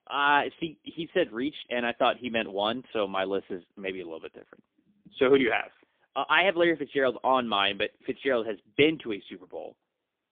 Uh, see, he said reached, and I thought he meant won, so my list is maybe a little bit different. So who do you have? Uh, I have Larry Fitzgerald on mine, but Fitzgerald has been to a Super Bowl,